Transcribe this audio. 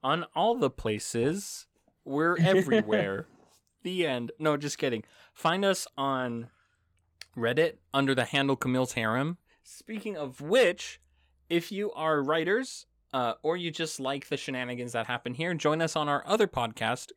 On all the places. We're everywhere. The end. No, just kidding. Find us on Reddit under the handle Camille's Harem. Speaking of which, if you are writers uh, or you just like the shenanigans that happen here, join us on our other podcast,